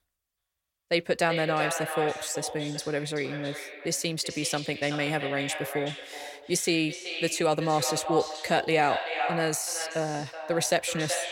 They put down their knives, their forks, their spoons, whatever they're eating with. This seems to be something they may have arranged before. You see the two other masters walk curtly out and as uh, the receptionist,